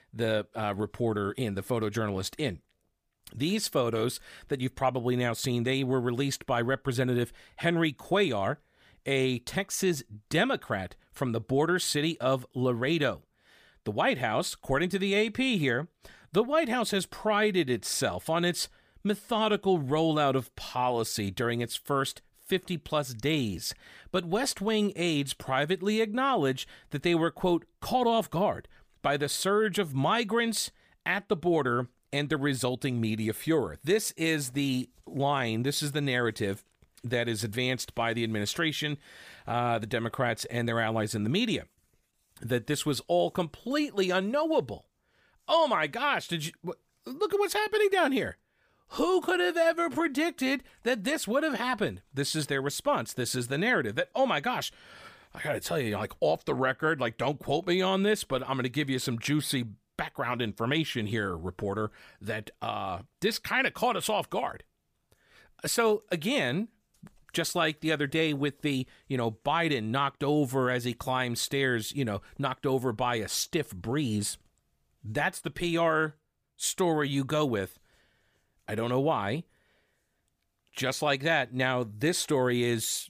the uh, reporter in, the photojournalist in. These photos that you've probably now seen, they were released by Representative Henry Cuellar, a Texas Democrat from the border city of Laredo. The White House, according to the AP, here, the White House has prided itself on its. Methodical rollout of policy during its first 50 plus days, but West Wing aides privately acknowledge that they were quote, caught off guard by the surge of migrants at the border and the resulting media furor. This is the line. This is the narrative that is advanced by the administration, uh, the Democrats, and their allies in the media, that this was all completely unknowable. Oh my gosh! Did you wh- look at what's happening down here? Who could have ever predicted that this would have happened? This is their response. This is the narrative that, "Oh my gosh, I got to tell you, like off the record, like don't quote me on this, but I'm going to give you some juicy background information here, reporter, that uh this kind of caught us off guard." So, again, just like the other day with the, you know, Biden knocked over as he climbed stairs, you know, knocked over by a stiff breeze, that's the PR story you go with. I don't know why just like that now this story is